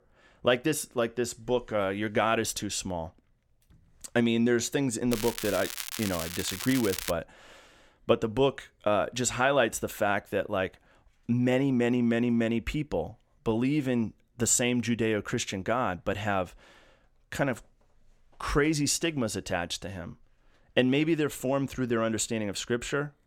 like this like this book uh, your god is too small. I mean there's things in the book that I you know I disagree with but but the book uh, just highlights the fact that like many many many many people believe in the same judeo-christian god but have kind of crazy stigmas attached to him. And maybe they're formed through their understanding of scripture,